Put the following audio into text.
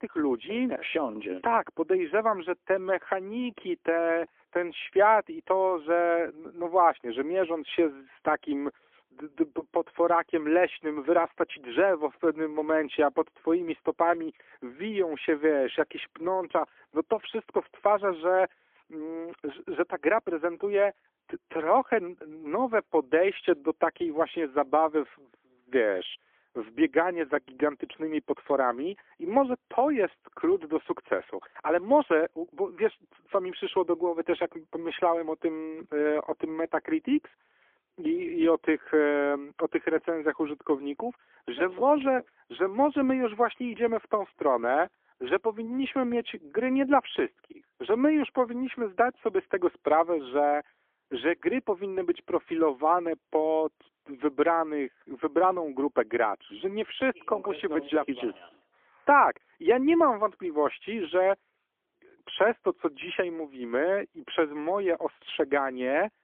ludzi. I tak, tak podejrzewam, że te mechaniki, te, ten świat i to, że, no właśnie, że mierząc się z, z takim d, d, potworakiem leśnym, wyrasta ci drzewo w pewnym momencie, a pod twoimi stopami wiją się, wiesz, jakieś pnącza, no to wszystko stwarza, że, mm, że ta gra prezentuje t, trochę nowe podejście do takiej właśnie zabawy, w, wiesz, Wbieganie za gigantycznymi potworami, i może to jest klucz do sukcesu. Ale może, bo wiesz co mi przyszło do głowy, też jak pomyślałem o tym o tym Metacritics i, i o, tych, o tych recenzjach użytkowników, że może, że może my już właśnie idziemy w tą stronę, że powinniśmy mieć gry nie dla wszystkich, że my już powinniśmy zdać sobie z tego sprawę, że że gry powinny być profilowane pod wybranych, wybraną grupę graczy, że nie wszystko I musi no być dla no wszystkich. No. Tak, ja nie mam wątpliwości, że przez to, co dzisiaj mówimy i przez moje ostrzeganie